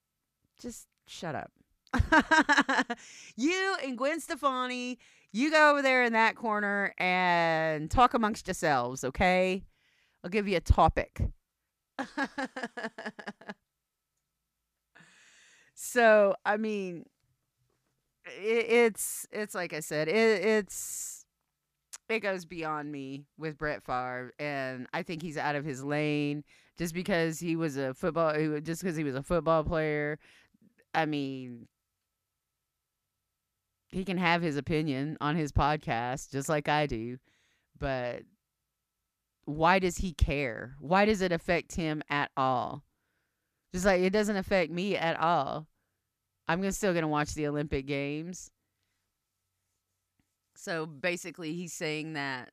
Just shut up. you and Gwen Stefani, you go over there in that corner and talk amongst yourselves, okay? I'll give you a topic. so, I mean it, it's it's like I said, it it's it goes beyond me with Brett Favre and I think he's out of his lane just because he was a football just because he was a football player. I mean he can have his opinion on his podcast just like I do, but why does he care? Why does it affect him at all? Just like it doesn't affect me at all. I'm gonna, still going to watch the Olympic Games. So basically, he's saying that